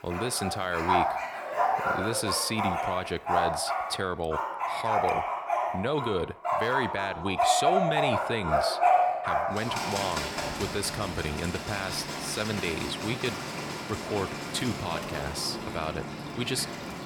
well this entire week. This is CD Project Red's terrible, horrible, no good, very bad week. So many things have went wrong. With this company in the past seven days, we could record two podcasts about it. We just